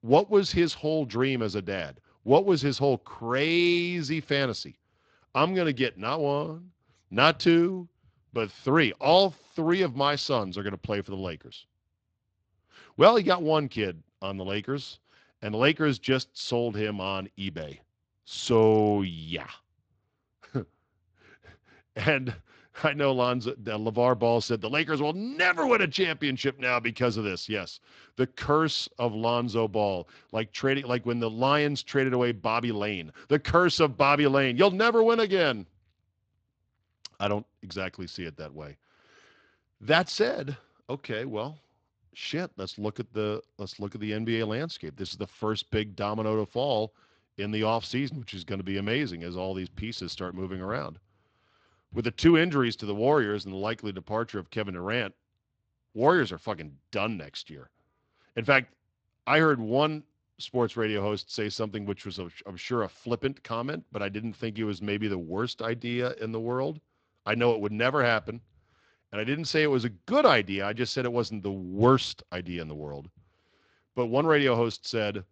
what was his whole dream as a dad? What was his whole crazy fantasy? I'm going to get not one, not two, but three. All three of my sons are going to play for the Lakers. Well, he got one kid on the Lakers, and the Lakers just sold him on eBay. So, yeah. and. I know Lonzo the uh, LeVar Ball said the Lakers will never win a championship now because of this. Yes. The curse of Lonzo Ball. Like trading like when the Lions traded away Bobby Lane. The curse of Bobby Lane. You'll never win again. I don't exactly see it that way. That said, okay, well, shit. Let's look at the let's look at the NBA landscape. This is the first big domino to fall in the offseason, which is going to be amazing as all these pieces start moving around. With the two injuries to the Warriors and the likely departure of Kevin Durant, Warriors are fucking done next year. In fact, I heard one sports radio host say something which was, a, I'm sure, a flippant comment, but I didn't think it was maybe the worst idea in the world. I know it would never happen. And I didn't say it was a good idea, I just said it wasn't the worst idea in the world. But one radio host said,